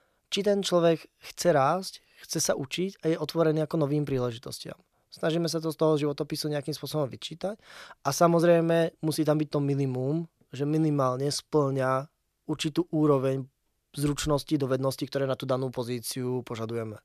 či ten človek chce rásť, chce sa učiť a je otvorený ako novým príležitostiam. Snažíme sa to z toho životopisu nejakým spôsobom vyčítať a samozrejme musí tam byť to minimum, že minimálne splňa určitú úroveň zručnosti, dovednosti, ktoré na tú danú pozíciu požadujeme.